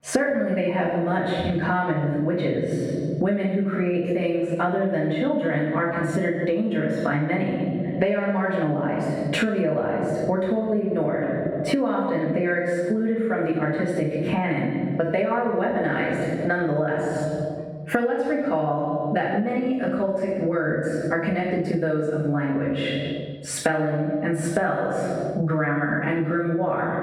Certainly they have much in common with witches. Women who create things other than children are considered dangerous by many. They are marginalized, trivialized, or totally ignored. Too often, they are excluded from the artistic canon, but they are weaponized nonetheless. For let's recall that many occultic words are connected to those of language, spelling and spells, grammar and grimoire.